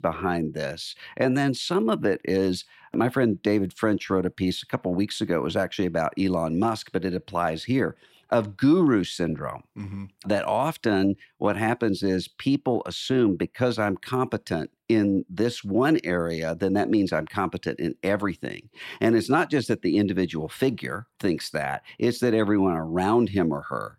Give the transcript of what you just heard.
behind this. And then some of it is. My friend David French wrote a piece a couple of weeks ago it was actually about Elon Musk, but it applies here of guru syndrome mm-hmm. that often what happens is people assume because I'm competent in this one area then that means I'm competent in everything and it's not just that the individual figure thinks that it's that everyone around him or her